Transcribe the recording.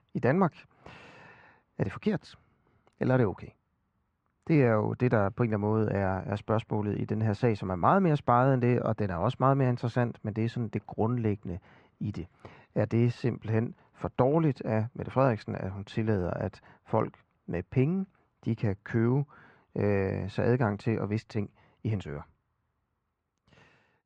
i Danmark. Er det forkert? Eller er det okay? Det er jo det, der på en eller anden måde er, er spørgsmålet i den her sag, som er meget mere sparet end det, og den er også meget mere interessant, men det er sådan det grundlæggende i det. Er det simpelthen for dårligt af Mette Frederiksen, at hun tillader, at folk med penge, de kan købe øh, så sig adgang til at vise ting i hendes